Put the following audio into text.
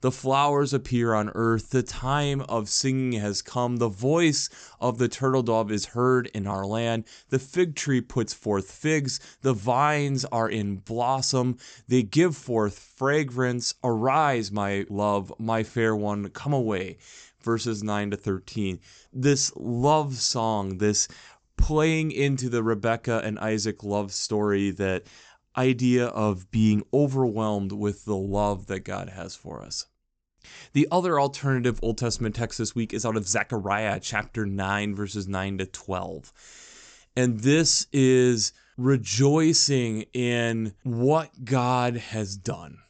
The flowers appear on earth, the time of singing has come. The voice of the turtle dove is heard in our land. The fig tree puts forth figs, the vines are in blossom, they give forth fragrance. Arise, my love, my fair one, come away. Verses 9 to 13. This love song, this playing into the Rebecca and Isaac love story, that idea of being overwhelmed with the love that God has for us. The other alternative Old Testament text this week is out of Zechariah chapter 9, verses 9 to 12. And this is rejoicing in what God has done.